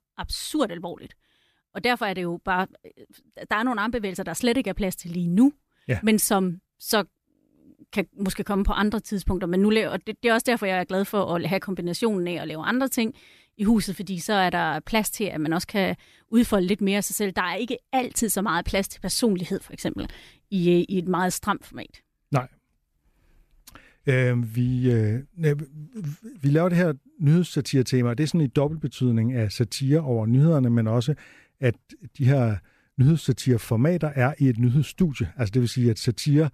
absurd alvorligt. Og derfor er det jo bare. Der er nogle anbevægelser, der slet ikke er plads til lige nu, ja. men som så kan måske komme på andre tidspunkter, men nu laver, det, det er også derfor, jeg er glad for at have kombinationen af at lave andre ting i huset, fordi så er der plads til, at man også kan udfolde lidt mere af sig selv. Der er ikke altid så meget plads til personlighed, for eksempel, i, i et meget stramt format. Nej. Øh, vi, øh, vi laver det her nyheds satire og det er sådan en dobbelt af satire over nyhederne, men også, at de her nyheds formater er i et nyhedsstudie. Altså det vil sige, at satier